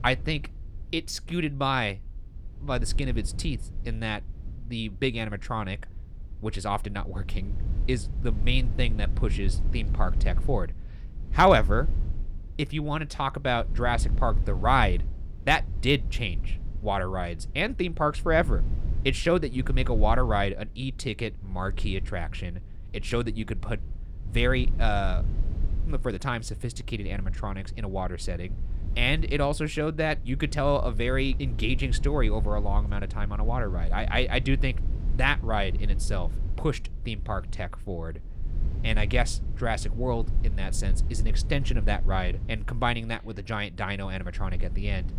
I think it scooted by, by the skin of its teeth in that the big animatronic, which is often not working, is the main thing that pushes theme park tech forward. However,. If you want to talk about Jurassic Park, the ride that did change water rides and theme parks forever. It showed that you could make a water ride an e-ticket marquee attraction. It showed that you could put very, uh, for the time, sophisticated animatronics in a water setting, and it also showed that you could tell a very engaging story over a long amount of time on a water ride. I I, I do think that ride in itself pushed theme park tech forward. And I guess Jurassic World in that sense is an extension of that ride, and combining that with a giant dino animatronic at the end,